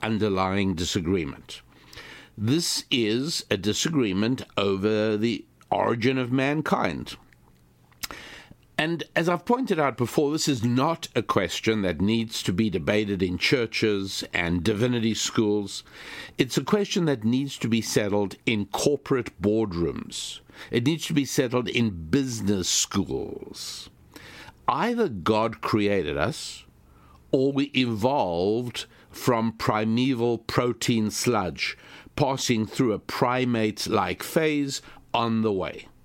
underlying disagreement. This is a disagreement over the origin of mankind. And as I've pointed out before, this is not a question that needs to be debated in churches and divinity schools. It's a question that needs to be settled in corporate boardrooms, it needs to be settled in business schools. Either God created us, or we evolved from primeval protein sludge, passing through a primate like phase on the way.